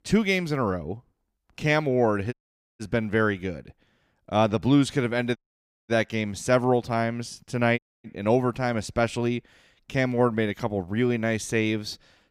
two games in a row, Cam Ward has been very good. Uh, the Blues could have ended that game several times tonight in overtime, especially. Cam Ward made a couple really nice saves,